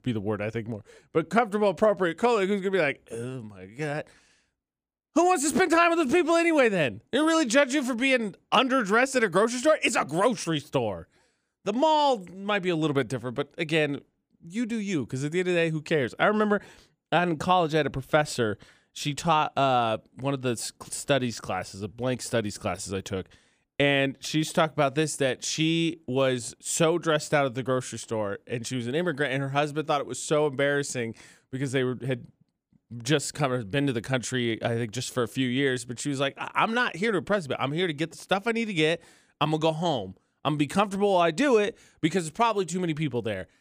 be the word I think more. But comfortable appropriate clothing who's going to be like, "Oh my god. Who wants to spend time with those people anyway then?" it really judge you for being underdressed at a grocery store? It's a grocery store. The mall might be a little bit different, but again, you do you because at the end of the day, who cares? I remember I in college I had a professor. She taught uh, one of the studies classes, a blank studies classes I took. And she's talked about this that she was so dressed out at the grocery store, and she was an immigrant, and her husband thought it was so embarrassing because they were, had just come been to the country, I think, just for a few years. But she was like, "I'm not here to impress, you, but I'm here to get the stuff I need to get. I'm gonna go home. I'm gonna be comfortable while I do it because there's probably too many people there,